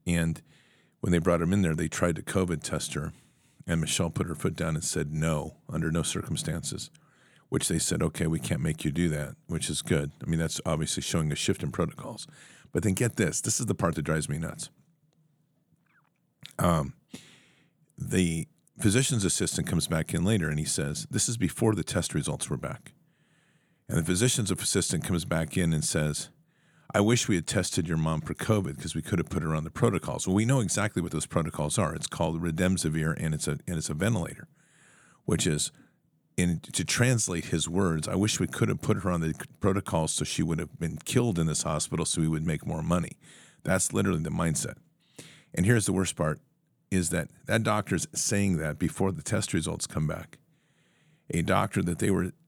and when they brought her in there, they tried to COVID test her and Michelle put her foot down and said no under no circumstances, which they said, okay, we can't make you do that, which is good. I mean, that's obviously showing a shift in protocols. But then get this this is the part that drives me nuts. Um, the physician's assistant comes back in later and he says, this is before the test results were back. And the physician's assistant comes back in and says, I wish we had tested your mom for COVID, because we could have put her on the protocols. Well we know exactly what those protocols are. It's called remdesivir, and it's a and it's a ventilator, which is in to translate his words, I wish we could have put her on the protocols so she would have been killed in this hospital so we would make more money. That's literally the mindset. And here's the worst part is that, that doctor's saying that before the test results come back. A doctor that they were